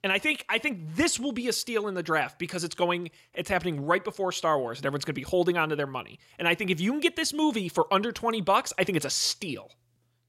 And I think I think this will be a steal in the draft because it's going, it's happening right before Star Wars, and everyone's going to be holding on to their money. And I think if you can get this movie for under twenty bucks, I think it's a steal.